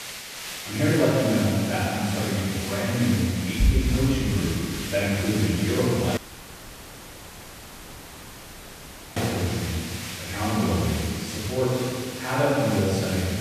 I'm here to let you know that I'm starting a brand new weekly coaching group that includes a year of live coaching, accountability, support, habit and goal setting,